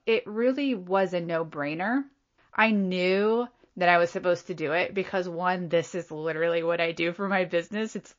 it really was a no-brainer. I knew that I was supposed to do it because one, this is literally what I do for my business. It's